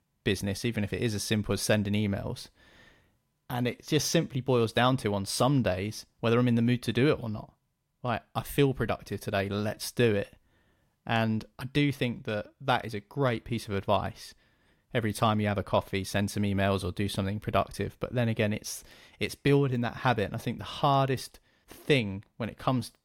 business, even if it is as simple as sending emails, and it just simply boils down to on some days whether I'm in the mood to do it or not. like I feel productive today. Let's do it, and I do think that that is a great piece of advice. Every time you have a coffee, send some emails or do something productive. But then again, it's it's building that habit. And I think the hardest thing when it comes to